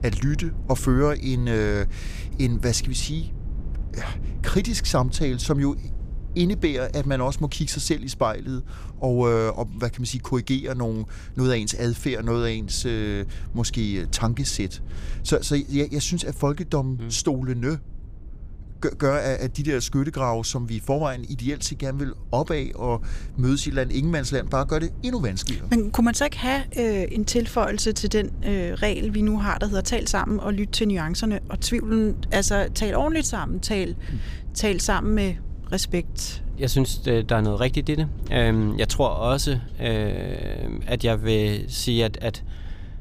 at lytte og føre en øh, en hvad skal vi sige kritisk samtale som jo indebærer at man også må kigge sig selv i spejlet og øh, og hvad kan man sige korrigere nogen noget af ens adfærd noget af ens øh, måske tankesæt så så jeg, jeg synes at folkedomstolene, stole mm. nø gør, at de der skyttegrave, som vi forvejen ideelt set gerne vil op af og mødes i et eller andet ingenmandsland, bare gør det endnu vanskeligere. Men kunne man så ikke have øh, en tilføjelse til den øh, regel, vi nu har, der hedder Tal sammen og lyt til nuancerne og tvivlen? Altså tal ordentligt sammen, tal, mm. tal sammen med respekt. Jeg synes, der er noget rigtigt i det. Jeg tror også, øh, at jeg vil sige, at, at